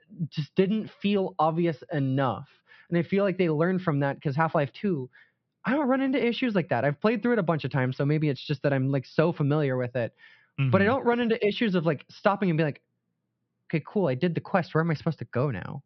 just didn't feel obvious enough, and I feel like they learned from that because Half Life Two, I don't run into issues like that. I've played through it a bunch of times, so maybe it's just that I'm like so familiar with it. Mm-hmm. But I don't run into issues of like stopping and be like, okay, cool, I did the quest. Where am I supposed to go now?